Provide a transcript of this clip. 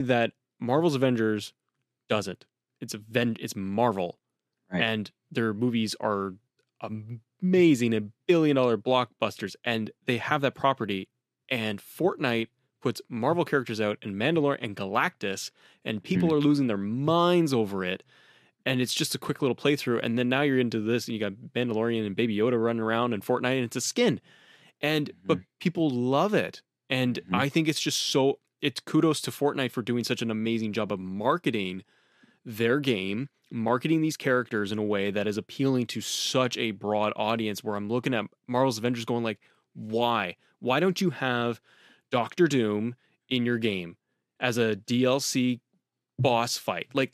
that Marvel's Avengers doesn't. It's a Aven- It's Marvel, right. and their movies are um. Amazing, a billion-dollar blockbusters, and they have that property. And Fortnite puts Marvel characters out, and Mandalorian and Galactus, and people mm-hmm. are losing their minds over it. And it's just a quick little playthrough, and then now you're into this, and you got Mandalorian and Baby Yoda running around, and Fortnite, and it's a skin. And mm-hmm. but people love it, and mm-hmm. I think it's just so. It's kudos to Fortnite for doing such an amazing job of marketing their game marketing these characters in a way that is appealing to such a broad audience where i'm looking at Marvel's Avengers going like why why don't you have Doctor Doom in your game as a DLC boss fight like